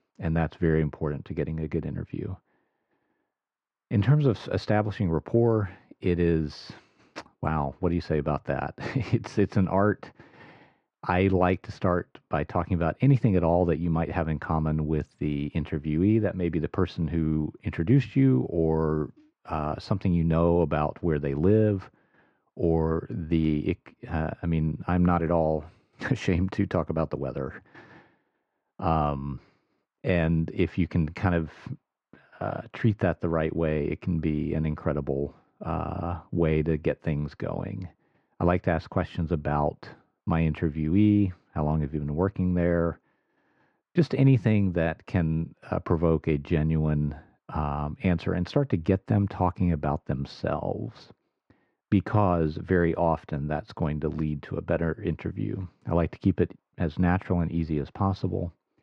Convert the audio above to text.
And that's very important to getting a good interview. In terms of establishing rapport, it is wow, what do you say about that? It's, it's an art. I like to start by talking about anything at all that you might have in common with the interviewee that may be the person who introduced you or uh, something you know about where they live. Or the, uh, I mean, I'm not at all ashamed to talk about the weather. Um, and if you can kind of uh, treat that the right way, it can be an incredible uh, way to get things going. I like to ask questions about my interviewee. How long have you been working there? Just anything that can uh, provoke a genuine um, answer and start to get them talking about themselves because very often that's going to lead to a better interview. I like to keep it as natural and easy as possible.